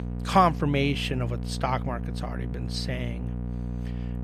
Confirmation of what the stock market's already been saying.